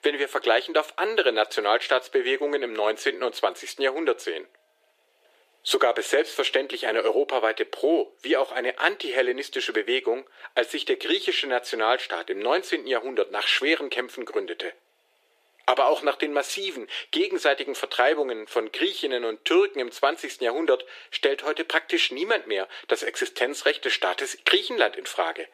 wenn wir vergleichend auf andere Nationalstaatsbewegungen im 19. und 20. Jahrhundert sehen. So gab es selbstverständlich eine europaweite Pro- wie auch eine antihellenistische Bewegung, als sich der griechische Nationalstaat im 19. Jahrhundert nach schweren Kämpfen gründete. Aber auch nach den massiven gegenseitigen Vertreibungen von Griechinnen und Türken im 20. Jahrhundert stellt heute praktisch niemand mehr das Existenzrecht des Staates Griechenland in Frage.